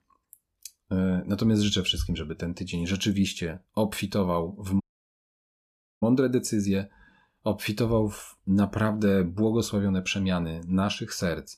Natomiast życzę wszystkim, żeby ten tydzień rzeczywiście obfitował w mądre decyzje, obfitował w naprawdę błogosławione przemiany naszych serc.